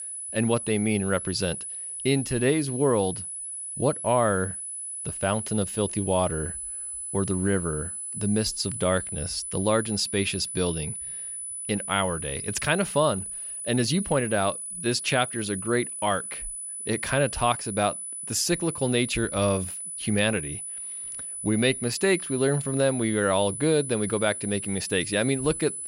and what they mean and represent. In today's world, what are the fountain of filthy water or the river, the mists of darkness, the large and spacious building in our day? It's kind of fun. And as you pointed out, this chapter is a great arc it kind of talks about the cyclical nature of humanity. We make mistakes, we learn from them, we are all good, then we go back to making mistakes. Yeah, I mean, look at